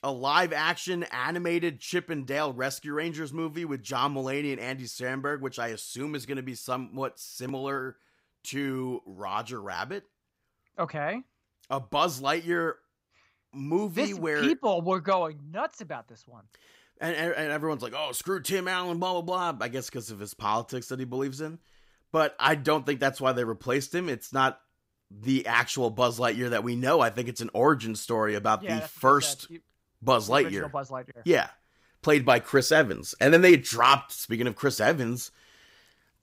a live action animated Chip and Dale Rescue Rangers movie with John Mullaney and Andy Sandberg which i assume is going to be somewhat similar to Roger Rabbit Okay A Buzz Lightyear movie this where people were going nuts about this one and, and, and everyone's like oh screw Tim Allen blah blah blah i guess cuz of his politics that he believes in but i don't think that's why they replaced him it's not the actual Buzz Lightyear that we know i think it's an origin story about yeah, the first Buzz Lightyear. Buzz Lightyear. Yeah. Played by Chris Evans. And then they dropped, speaking of Chris Evans,